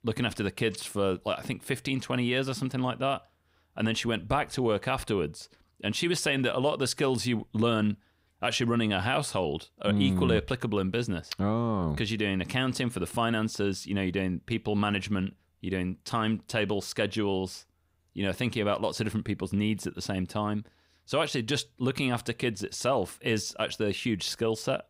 looking after the kids for, like, i think, 15, 20 years or something like that. and then she went back to work afterwards. and she was saying that a lot of the skills you learn actually running a household are mm. equally applicable in business. because oh. you're doing accounting for the finances. you know, you're doing people management. you're doing timetable schedules. You know, thinking about lots of different people's needs at the same time. So actually just looking after kids itself is actually a huge skill set